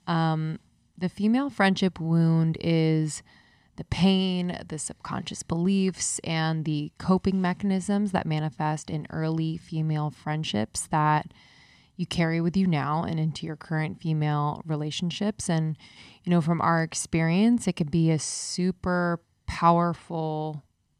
the female friendship wound is the pain, the subconscious beliefs, and the coping mechanisms that manifest in early female friendships that. You carry with you now and into your current female relationships. And, you know, from our experience, it could be a super powerful